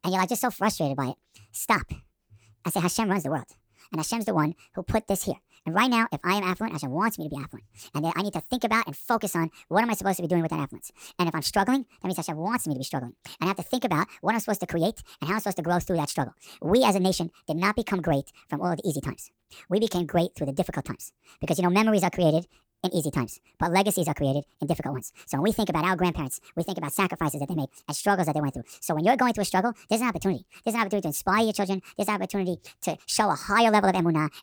and you're like just so frustrated by it. Stop. I say, Hashem runs the world. And Hashem's the one who put this here. And right now, if I am affluent, Hashem wants me to be affluent. And then I need to think about and focus on what am I supposed to be doing with that affluence. And if I'm struggling, that means that wants me to be struggling. And I have to think about what I'm supposed to create and how I'm supposed to grow through that struggle. We as a nation did not become great from all of the easy times. We became great through the difficult times. because you know, memories are created in easy times, but legacies are created and difficult ones. So when we think about our grandparents, we think about sacrifices that they made, and struggles that they went through. So when you're going through a struggle, there's an opportunity. There's an opportunity to inspire your children, there's an opportunity to show a higher level of emunah,